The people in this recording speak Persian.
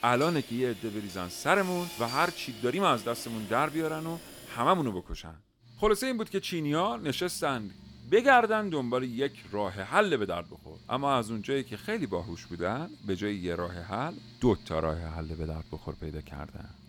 الان که یه عده بریزن سرمون و هر چی داریم از دستمون در بیارن و هممون رو بکشن خلاصه این بود که چینیا نشستند، بگردن دنبال یک راه حل به درد بخور اما از اون جایی که خیلی باهوش بودن به جای یه راه حل دو تا راه حل به درد بخور پیدا کردن